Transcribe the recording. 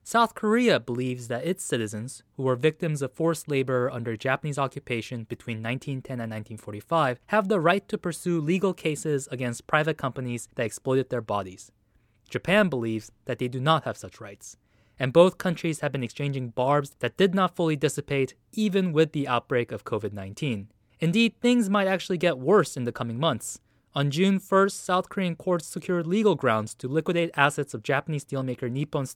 South Korea believes that its citizens, who were victims of forced labor under Japanese occupation between 1910 and 1945, have the right to pursue legal cases against private companies that exploited their bodies. Japan believes that they do not have such rights and both countries have been exchanging barbs that did not fully dissipate even with the outbreak of COVID-19. Indeed, things might actually get worse in the coming months. On June 1st, South Korean courts secured legal grounds to liquidate assets of Japanese steelmaker Nippon